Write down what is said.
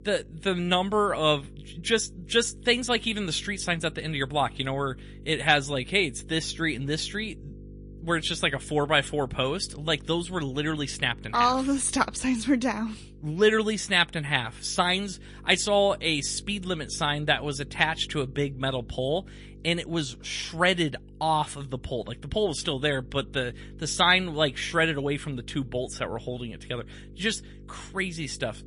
the the number of just just things like even the street signs at the end of your block you know where it has like hey it's this street and this street where it's just like a 4 by 4 post like those were literally snapped in half all the stop signs were down literally snapped in half signs i saw a speed limit sign that was attached to a big metal pole and it was shredded off of the pole, like the pole was still there, but the the sign like shredded away from the two bolts that were holding it together. Just crazy stuff.